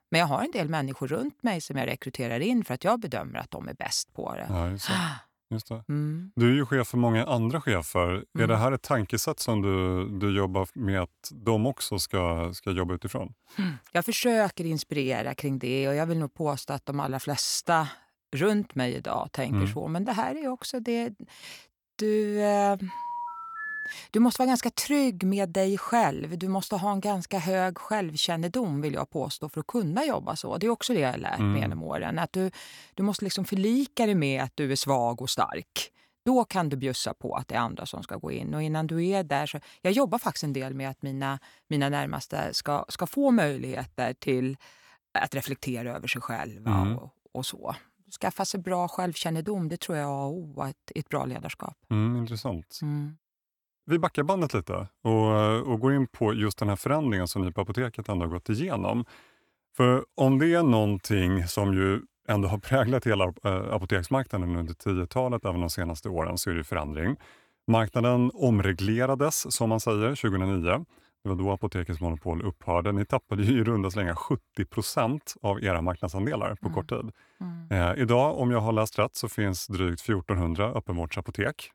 men jag har en del människor runt mig som jag rekryterar in för att jag bedömer att de är bäst på det. Ja, just det. Just det. Mm. Du är ju chef för många andra chefer. Mm. Är det här ett tankesätt som du, du jobbar med att de också ska, ska jobba utifrån? Mm. Jag försöker inspirera kring det och jag vill nog påstå att de allra flesta runt mig idag tänker mm. så. Men det här är också... det du... Eh, du måste vara ganska trygg med dig själv du måste ha en ganska hög självkännedom vill jag påstå för att kunna jobba så. Det är också det jag lärt mig genom mm. åren. Att du, du måste liksom förlika dig med att du är svag och stark. Då kan du bjussa på att det är andra som ska gå in. Och innan du är där så, jag jobbar faktiskt en del med att mina, mina närmaste ska, ska få möjligheter till att reflektera över sig själva. Mm. Och, och så. skaffa sig bra självkännedom det tror jag är oh, ett, ett bra ledarskap. Mm, intressant. Mm. Vi backar bandet lite och, och går in på just den här förändringen som ni på Apoteket ändå har gått igenom. För Om det är någonting som ju ändå har präglat hela apoteksmarknaden under 10-talet även de senaste åren, så är det förändring. Marknaden omreglerades som man säger, 2009. Det var då Apotekets monopol upphörde. Ni tappade ju i runda så länge 70 av era marknadsandelar på kort tid. Mm. Mm. Eh, idag, om jag har läst rätt, så finns drygt 1400 öppenvårdsapotek